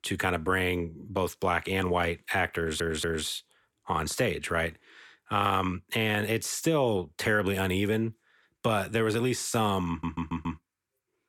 to kind of bring both black and white actors on stage, right? Um, and it's still terribly uneven, but there was at least some